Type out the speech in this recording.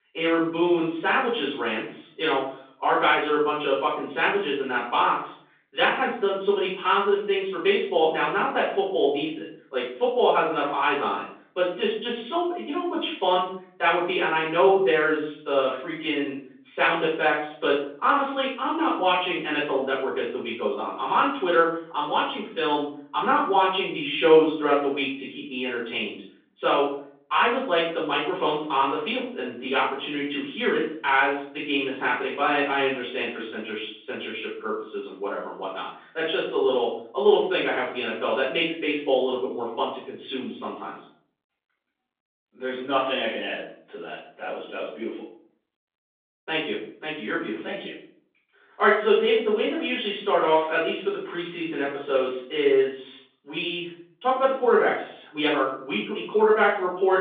aaron boone savages rants you know our guys are a bunch of fucking savages in that box that has done so many positive things for baseball now not that football needs it like football has enough eyes on it but there's just so you know how much fun that would be and i know there's the freaking sound effects but honestly i'm not watching nfl network as the week goes on i'm on twitter i'm watching film i'm not watching these shows throughout the week to keep me entertained so I would like the microphones on the field and the opportunity to hear it as the game is happening. But I understand for censorship purposes and whatever and whatnot. That's just a little a little thing I have with the NFL that makes baseball a little bit more fun to consume sometimes. There's nothing I can add to that. That was that was beautiful. Thank you, thank you. You're beautiful. Thank you. All right, so David, the way that we usually start off, at least for the preseason episodes, is we talk about the quarterbacks. We have our weekly quarterback report